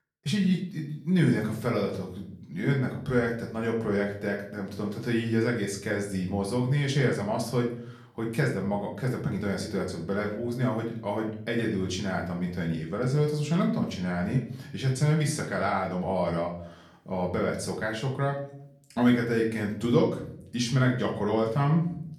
és így, így, így, nőnek a feladatok, jönnek a projektek, nagyobb projektek, nem tudom, tehát hogy így az egész kezd így mozogni, és érzem azt, hogy, hogy kezdem, maga, kezdem megint olyan szituációt belehúzni, ahogy, ahogy egyedül csináltam mit évvel ezelőtt, az nem tudom csinálni, és egyszerűen vissza kell állnom arra a bevett szokásokra, amiket egyébként tudok, ismerek, gyakoroltam,